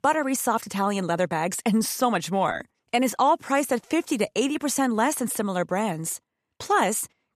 buttery soft Italian leather bags, and so much more. And is all priced at fifty to eighty percent less than similar brands. Plus,